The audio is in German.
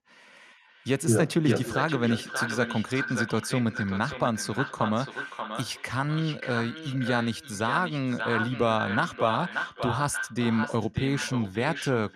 Jetzt ist ja, natürlich ja. die Frage, wenn ich zu dieser konkreten Situation mit dem Nachbarn zurückkomme, ich kann äh, ihm ja nicht sagen, äh, lieber Nachbar, du hast dem europäischen